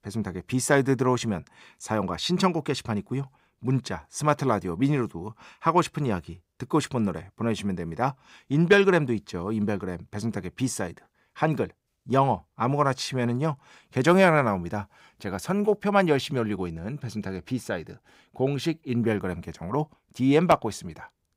배승탁의 비사이드 들어오시면 사연과 신청곡 게시판 있고요. 문자, 스마트 라디오, 미니로도 하고 싶은 이야기 듣고 싶은 노래 보내주시면 됩니다. 인별그램도 있죠. 인별그램, 배승탁의 비사이드 한글 영어 아무거나 치면은요 계정이 하나 나옵니다. 제가 선곡표만 열심히 올리고 있는 패션타의 비사이드 공식 인별그램 계정으로 DM 받고 있습니다.